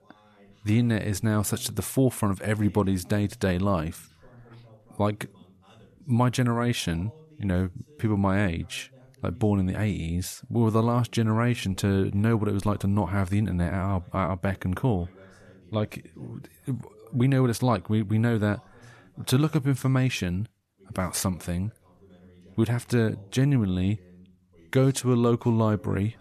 the internet is now such at the forefront of everybody's day-to-day life. Like, my generation, you know, people my age, like born in the 80s, we were the last generation to know what it was like to not have the internet at our, at our beck and call. Cool. Like, we know what it's like. We We know that to look up information about something we'd have to genuinely go to a local library